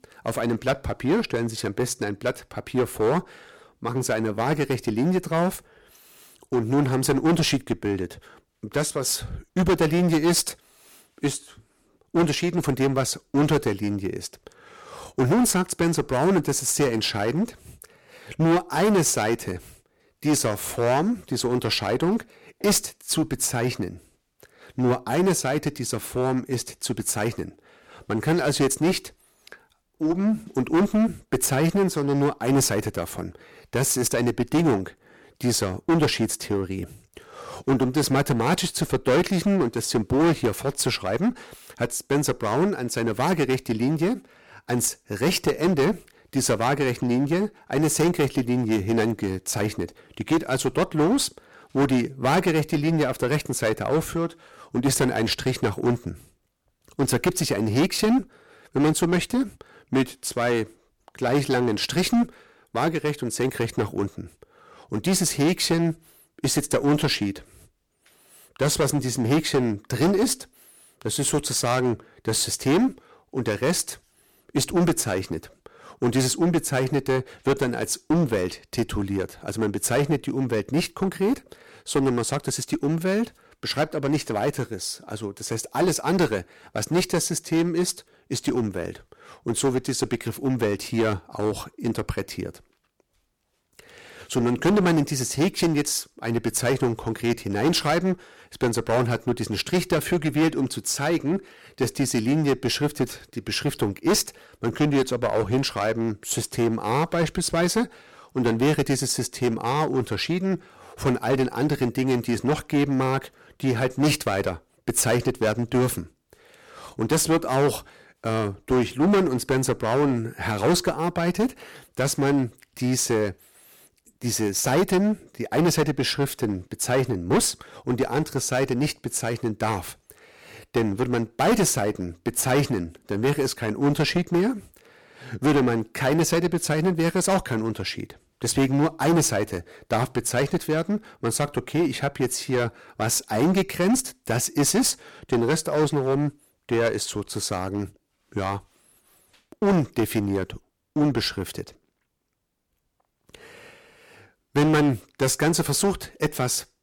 auf einem Blatt Papier. Stellen Sie sich am besten ein Blatt Papier vor, machen Sie eine waagerechte Linie drauf und nun haben Sie einen Unterschied gebildet. Und das, was über der Linie ist, ist... Unterschieden von dem, was unter der Linie ist. Und nun sagt Spencer Brown, und das ist sehr entscheidend, nur eine Seite dieser Form, dieser Unterscheidung ist zu bezeichnen. Nur eine Seite dieser Form ist zu bezeichnen. Man kann also jetzt nicht oben und unten bezeichnen, sondern nur eine Seite davon. Das ist eine Bedingung dieser Unterschiedstheorie. Und um das mathematisch zu verdeutlichen und das Symbol hier fortzuschreiben, hat Spencer Brown an seine waagerechte Linie ans rechte Ende dieser waagerechten Linie eine senkrechte Linie hineingezeichnet. Die geht also dort los, wo die waagerechte Linie auf der rechten Seite aufhört und ist dann ein Strich nach unten. Und so gibt sich ein Häkchen, wenn man so möchte, mit zwei gleich langen Strichen, waagerecht und senkrecht nach unten. Und dieses Häkchen ist jetzt der Unterschied. Das, was in diesem Häkchen drin ist, das ist sozusagen das System und der Rest ist unbezeichnet. Und dieses Unbezeichnete wird dann als Umwelt tituliert. Also man bezeichnet die Umwelt nicht konkret, sondern man sagt, das ist die Umwelt, beschreibt aber nichts weiteres. Also das heißt, alles andere, was nicht das System ist, ist die Umwelt. Und so wird dieser Begriff Umwelt hier auch interpretiert. So, nun könnte man in dieses Häkchen jetzt eine Bezeichnung konkret hineinschreiben. Spencer Brown hat nur diesen Strich dafür gewählt, um zu zeigen, dass diese Linie beschriftet die Beschriftung ist. Man könnte jetzt aber auch hinschreiben System A beispielsweise. Und dann wäre dieses System A unterschieden von all den anderen Dingen, die es noch geben mag, die halt nicht weiter bezeichnet werden dürfen. Und das wird auch äh, durch Luhmann und Spencer Brown herausgearbeitet, dass man diese diese Seiten, die eine Seite beschriften, bezeichnen muss und die andere Seite nicht bezeichnen darf. Denn würde man beide Seiten bezeichnen, dann wäre es kein Unterschied mehr. Würde man keine Seite bezeichnen, wäre es auch kein Unterschied. Deswegen nur eine Seite darf bezeichnet werden. Man sagt okay, ich habe jetzt hier was eingegrenzt, das ist es, den Rest außenrum, der ist sozusagen ja undefiniert, unbeschriftet. Wenn man das Ganze versucht, etwas